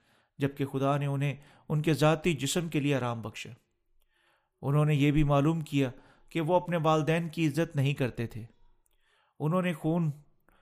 جب کہ خدا نے انہیں ان کے ذاتی جسم کے لیے آرام بخشا انہوں نے یہ بھی معلوم کیا کہ وہ اپنے والدین کی عزت نہیں کرتے تھے انہوں نے خون